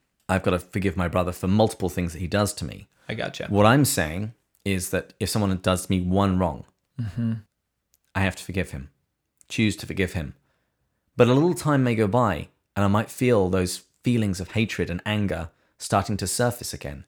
I've got to forgive my brother for multiple things that he does to me. I gotcha. What I'm saying is that if someone does me one wrong, Mm -hmm. I have to forgive him, choose to forgive him. But a little time may go by and I might feel those feelings of hatred and anger starting to surface again.